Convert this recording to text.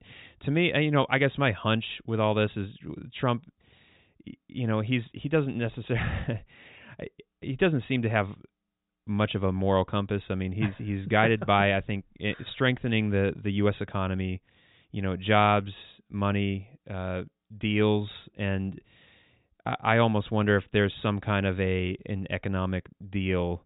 to me you know I guess my hunch with all this is Trump, you know, he's he doesn't necessarily he doesn't seem to have much of a moral compass. I mean, he's he's guided by, I think, strengthening the the U.S. economy, you know, jobs, money, uh, deals. And I, I almost wonder if there's some kind of a an economic deal